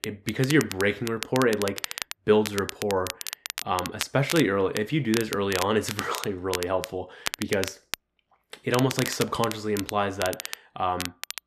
it Because you're breaking rapport, it like builds rapport, um, especially early. If you do this early on, it's really, really helpful because it almost like subconsciously implies that um,